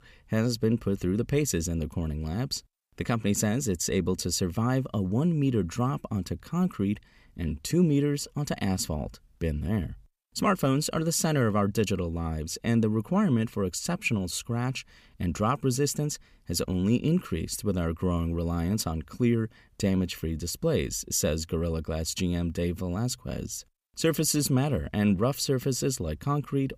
has been put through the paces in the Corning labs. The company says it's able to survive a one-meter drop onto concrete and two meters onto asphalt, been there. Smartphones are the center of our digital lives, and the requirement for exceptional scratch and drop resistance has only increased with our growing reliance on clear, damage free displays, says Gorilla Glass GM Dave Velasquez. Surfaces matter and rough surfaces like concrete